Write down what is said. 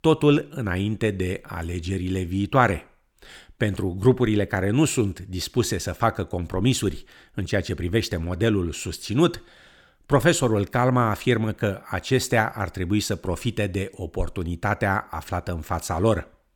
totul înainte de alegerile viitoare. Pentru grupurile care nu sunt dispuse să facă compromisuri în ceea ce privește modelul susținut, profesorul Calma afirmă că acestea ar trebui să profite de oportunitatea aflată în fața lor.